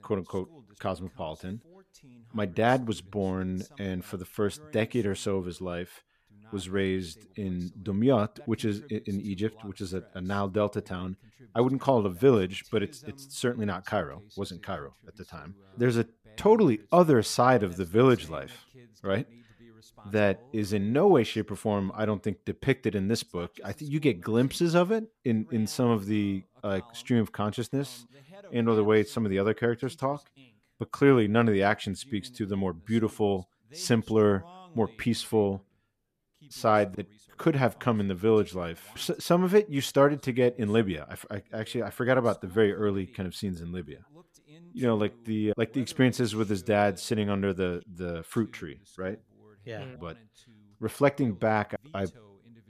quote unquote, cosmopolitan. My dad was born, and for the first decade or so of his life, was raised in Dumyat, which is in Egypt, which is a, a Nile delta town. I wouldn't call it a village, but it's, it's certainly not Cairo. It wasn't Cairo at the time. There's a totally other side of the village life, right? That is in no way, shape, or form. I don't think depicted in this book. I think you get glimpses of it in in some of the uh, stream of consciousness, and other way some of the other characters talk but clearly none of the action speaks to the more beautiful simpler more peaceful side that could have come in the village life S- some of it you started to get in libya I, f- I actually i forgot about the very early kind of scenes in libya you know like the like the experiences with his dad sitting under the the fruit tree right yeah but reflecting back i,